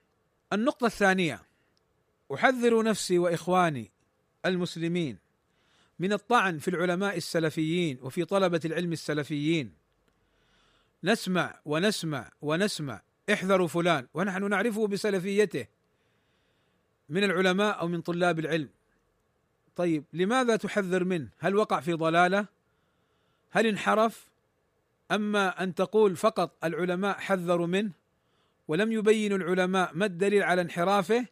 النقطة الثانية أحذر نفسي وإخواني المسلمين من الطعن في العلماء السلفيين وفي طلبة العلم السلفيين نسمع ونسمع ونسمع احذروا فلان ونحن نعرفه بسلفيته من العلماء او من طلاب العلم طيب لماذا تحذر منه هل وقع في ضلاله هل انحرف اما ان تقول فقط العلماء حذروا منه ولم يبين العلماء ما الدليل على انحرافه